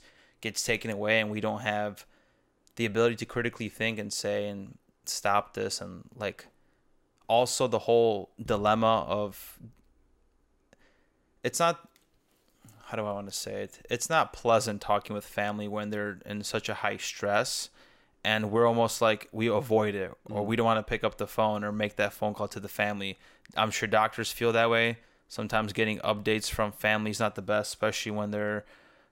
gets taken away, and we don't have the ability to critically think and say, and stop this, and like. Also, the whole dilemma of it's not how do I want to say it? It's not pleasant talking with family when they're in such a high stress and we're almost like we avoid it or we don't want to pick up the phone or make that phone call to the family. I'm sure doctors feel that way. Sometimes getting updates from family is not the best, especially when they're